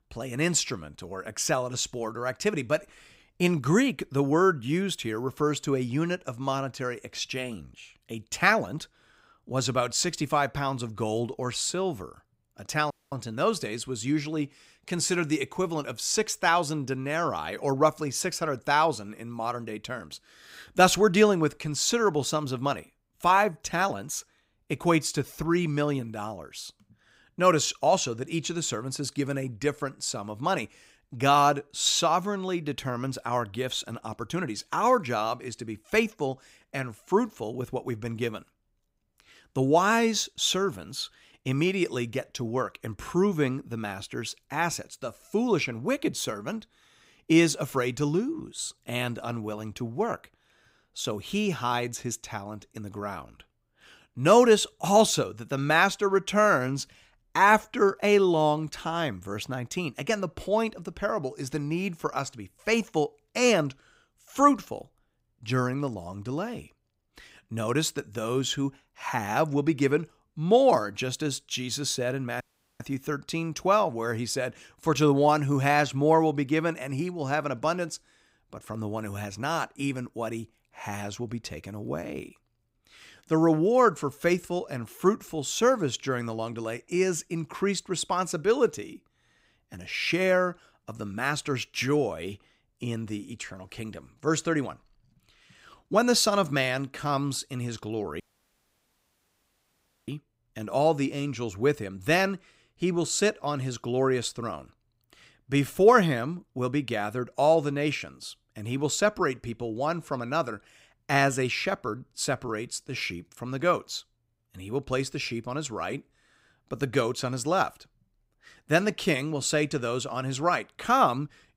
play an instrument or excel at a sport or activity. But in Greek, the word used here refers to a unit of monetary exchange. A talent was about 65 pounds of gold or silver. A talent in those days was usually considered the equivalent of 6,000 denarii, or roughly 600,000 in modern day terms. Thus, we're dealing with considerable sums of money five talents equates to three million dollars notice also that each of the servants is given a different sum of money god sovereignly determines our gifts and opportunities our job is to be faithful and fruitful with what we've been given. the wise servants immediately get to work improving the master's assets the foolish and wicked servant is afraid to lose and unwilling to work so he hides his talent in the ground notice also that the master returns after a long time verse 19 again the point of the parable is the need for us to be faithful and fruitful during the long delay notice that those who have will be given more just as jesus said in matthew 13:12 where he said for to the one who has more will be given and he will have an abundance but from the one who has not even what he has will be taken away. The reward for faithful and fruitful service during the long delay is increased responsibility and a share of the Master's joy in the eternal kingdom. Verse 31 When the Son of Man comes in his glory and all the angels with him, then he will sit on his glorious throne. Before him will be gathered all the nations, and he will separate people one from another. As a shepherd separates the sheep from the goats, and he will place the sheep on his right, but the goats on his left. Then the king will say to those on his right Come,